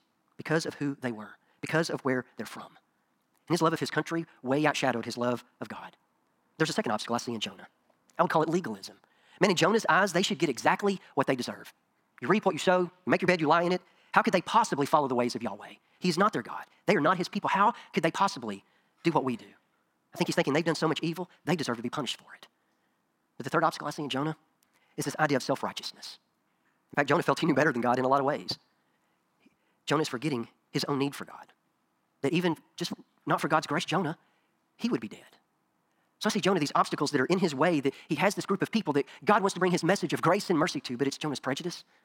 Because of who they were, because of where they're from. And his love of his country way outshadowed his love of God. There's a second obstacle I see in Jonah. I would call it legalism. Man, in Jonah's eyes, they should get exactly what they deserve. You reap what you sow. You make your bed, you lie in it. How could they possibly follow the ways of Yahweh? He is not their God. They are not His people. How could they possibly do what we do? I think he's thinking they've done so much evil, they deserve to be punished for it. But the third obstacle I see in Jonah is this idea of self righteousness. In fact, Jonah felt he knew better than God in a lot of ways. Jonah's forgetting his own need for God. That even just not for God's grace, Jonah, he would be dead. So I see Jonah, these obstacles that are in his way, that he has this group of people that God wants to bring his message of grace and mercy to, but it's Jonah's prejudice.